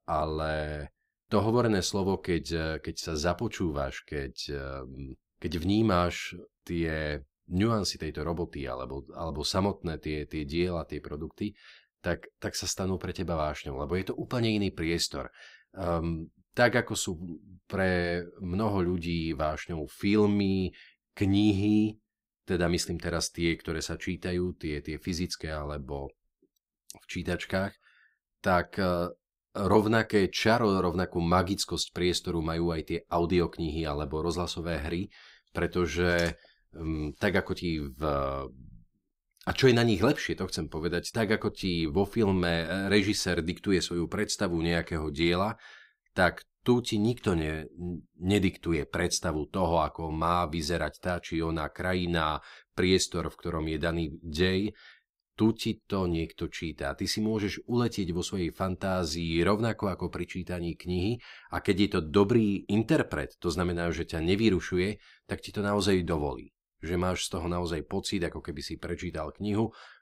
ale to hovorené slovo, keď, keď sa započúvaš, keď, keď vnímaš tie nuansy tejto roboty, alebo, alebo samotné tie, tie diela, tie produkty, tak, tak sa stanú pre teba vášňou, lebo je to úplne iný priestor. Um, tak ako sú pre mnoho ľudí vášňou filmy, knihy, teda myslím teraz tie, ktoré sa čítajú, tie, tie fyzické alebo v čítačkách, tak rovnaké čaro, rovnakú magickosť priestoru majú aj tie audioknihy alebo rozhlasové hry, pretože um, tak ako ti v... A čo je na nich lepšie, to chcem povedať, tak ako ti vo filme režisér diktuje svoju predstavu nejakého diela, tak tu ti nikto ne, nediktuje predstavu toho, ako má vyzerať tá či ona krajina, priestor, v ktorom je daný dej. Tu ti to niekto číta. Ty si môžeš uletieť vo svojej fantázii rovnako ako pri čítaní knihy a keď je to dobrý interpret, to znamená, že ťa nevyrušuje, tak ti to naozaj dovolí že máš z toho naozaj pocit, ako keby si prečítal knihu